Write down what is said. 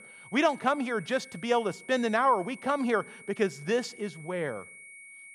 We don't come here just to be able to spend an hour, we come here because this is where.